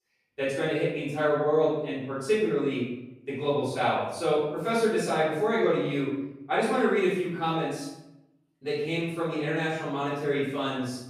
that's going to hit the entire world and particularly the global south. So, Professor Desai, before I go to you, I just want to read a few comments that came from the International Monetary Fund's